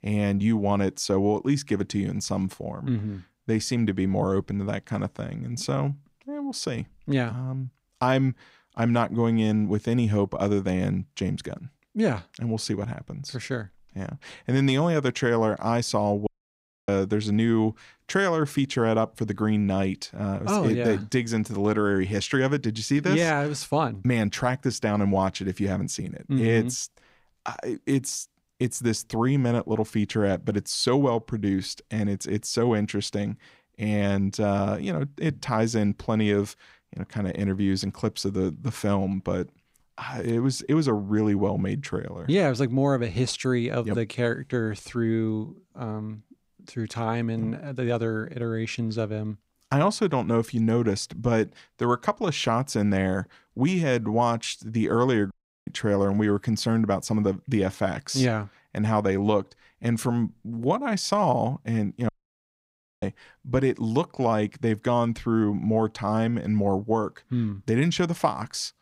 and you want it, so we'll at least give it to you in some form. Mm-hmm. They seem to be more open to that kind of thing, and so yeah, we'll see. Yeah, I'm—I'm um, I'm not going in with any hope other than James Gunn. Yeah, and we'll see what happens for sure. Yeah. and then the only other trailer i saw was there's a new trailer featurette up for the green knight uh that oh, yeah. it, it digs into the literary history of it did you see this yeah it was fun man track this down and watch it if you haven't seen it mm-hmm. it's it's it's this three minute little featurette but it's so well produced and it's it's so interesting and uh you know it ties in plenty of you know kind of interviews and clips of the, the film but it was it was a really well made trailer. Yeah, it was like more of a history of yep. the character through um, through time and mm. the other iterations of him. I also don't know if you noticed, but there were a couple of shots in there. We had watched the earlier Green Knight trailer and we were concerned about some of the, the effects yeah. and how they looked. And from what I saw and you eye, but it looked like they've gone through more time and more work. Mm. They didn't show the fox.